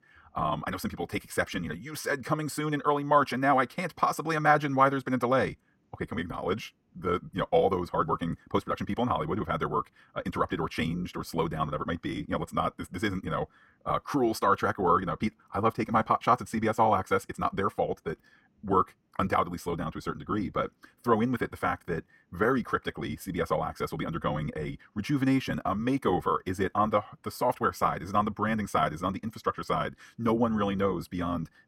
um, I know some people take exception you know you said coming soon in early March and now I can't possibly imagine why there's been a delay. Okay, can we acknowledge the you know all those hardworking post-production people in Hollywood who have had their work uh, interrupted or changed or slowed down whatever it might be you know let's not this, this isn't you know uh, cruel Star Trek or you know Pete, I love taking my pot shots at CBS All Access. It's not their fault that work, undoubtedly slow down to a certain degree, but throw in with it the fact that very cryptically CBS All Access will be undergoing a rejuvenation, a makeover. Is it on the the software side? Is it on the branding side? Is it on the infrastructure side? No one really knows beyond